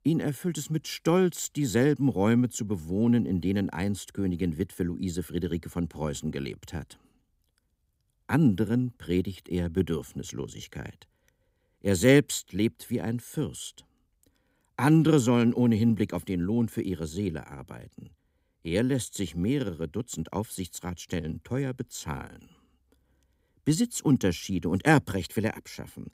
Ihn erfüllt es mit Stolz, dieselben Räume zu bewohnen, in denen einst Königin Witwe Luise Friederike von Preußen gelebt hat. Anderen predigt er Bedürfnislosigkeit. Er selbst lebt wie ein Fürst. Andere sollen ohne Hinblick auf den Lohn für ihre Seele arbeiten. Er lässt sich mehrere Dutzend Aufsichtsratstellen teuer bezahlen. Besitzunterschiede und Erbrecht will er abschaffen,